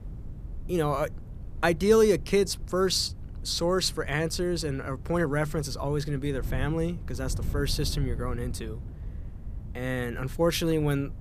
you know, ideally, a kid's first source for answers and a point of reference is always going to be their family because that's the first system you're growing into. And unfortunately, when